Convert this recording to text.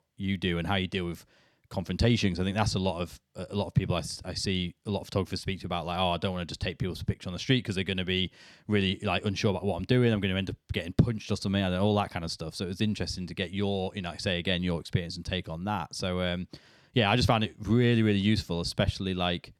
you do and how you deal with confrontations i think that's a lot of a lot of people I, I see a lot of photographers speak to about like oh i don't want to just take people's pictures on the street because they're going to be really like unsure about what i'm doing i'm going to end up getting punched or something and all that kind of stuff so it was interesting to get your you know I say again your experience and take on that so um yeah i just found it really really useful especially like